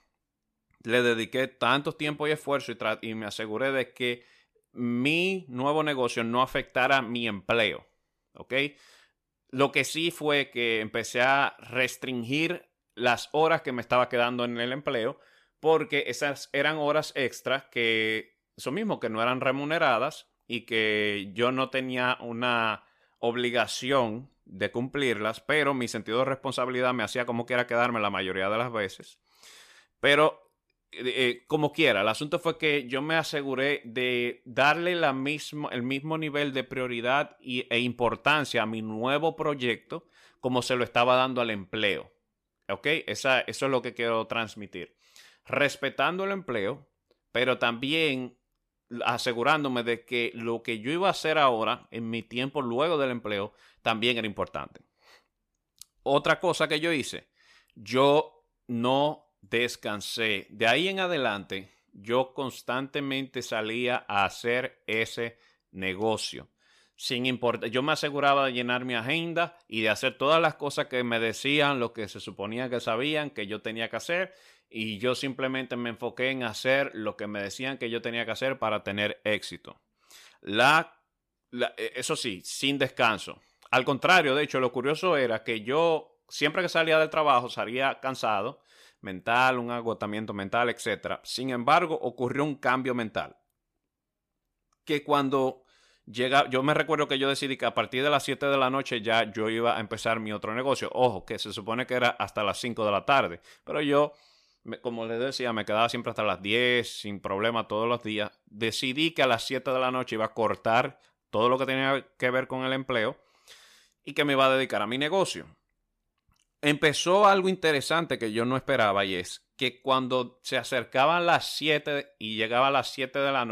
le dediqué tanto tiempo y esfuerzo y, tra- y me aseguré de que mi nuevo negocio no afectara mi empleo. ¿okay? Lo que sí fue que empecé a restringir las horas que me estaba quedando en el empleo porque esas eran horas extras que, eso mismo, que no eran remuneradas y que yo no tenía una obligación de cumplirlas, pero mi sentido de responsabilidad me hacía como quiera quedarme la mayoría de las veces. Pero, eh, como quiera, el asunto fue que yo me aseguré de darle la mismo, el mismo nivel de prioridad y, e importancia a mi nuevo proyecto como se lo estaba dando al empleo. ¿Ok? Esa, eso es lo que quiero transmitir. Respetando el empleo, pero también asegurándome de que lo que yo iba a hacer ahora en mi tiempo luego del empleo también era importante otra cosa que yo hice yo no descansé de ahí en adelante yo constantemente salía a hacer ese negocio importa yo me aseguraba de llenar mi agenda y de hacer todas las cosas que me decían lo que se suponía que sabían que yo tenía que hacer y yo simplemente me enfoqué en hacer lo que me decían que yo tenía que hacer para tener éxito la, la, eso sí sin descanso al contrario de hecho lo curioso era que yo siempre que salía del trabajo salía cansado mental un agotamiento mental etcétera sin embargo ocurrió un cambio mental que cuando Llega, yo me recuerdo que yo decidí que a partir de las 7 de la noche ya yo iba a empezar mi otro negocio ojo que se supone que era hasta las 5 de la tarde pero yo me, como les decía me quedaba siempre hasta las 10 sin problema todos los días decidí que a las 7 de la noche iba a cortar todo lo que tenía que ver con el empleo y que me iba a dedicar a mi negocio empezó algo interesante que yo no esperaba y es que cuando se acercaban las 7 y llegaba a las 7 de la